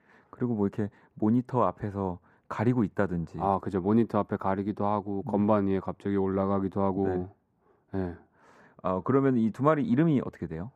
그리고 뭐 이렇게 모니터 앞에서 가리고 있다든지. 아, 그죠. 모니터 앞에 가리기도 하고, 음. 건반 위에 갑자기 올라가기도 하고. 네, 네. 어 그러면 이두 마리 이름이 어떻게 돼요?